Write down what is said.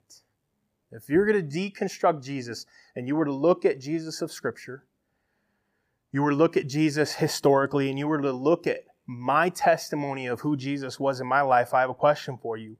if you're going to deconstruct Jesus and you were to look at Jesus of scripture, you were to look at Jesus historically, and you were to look at my testimony of who Jesus was in my life, I have a question for you.